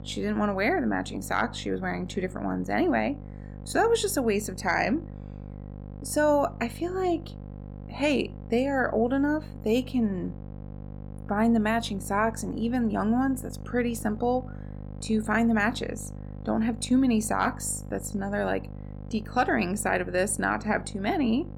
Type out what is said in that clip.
she didn't want to wear the matching socks she was wearing two different ones anyway so that was just a waste of time so I feel like hey they are old enough they can find the matching socks and even young ones that's pretty simple to find the matches don't have too many socks that's another like, decluttering side of this not to have too many